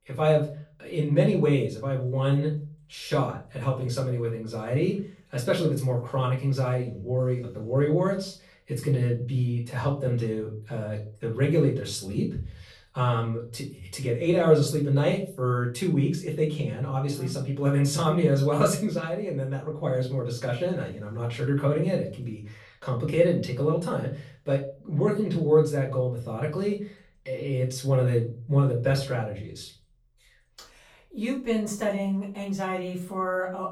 If I have in many ways, if I have one shot at helping somebody with anxiety especially if it's more chronic anxiety and worry like the worry warts it's going to be to help them to, uh, to regulate their sleep um, to, to get eight hours of sleep a night for two weeks if they can obviously oh. some people have insomnia as well as anxiety and then that requires more discussion you know, i'm not sugarcoating it it can be complicated and take a little time but working towards that goal methodically it's one of the one of the best strategies You've been studying anxiety for a,